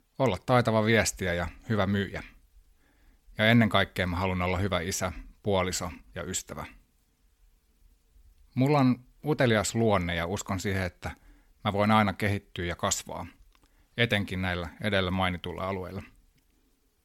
olla taitava viestiä ja hyvä myyjä. Ja ennen kaikkea mä haluan olla hyvä isä, puoliso ja ystävä. Mulla on utelias luonne ja uskon siihen, että mä voin aina kehittyä ja kasvaa, etenkin näillä edellä mainitulla alueilla.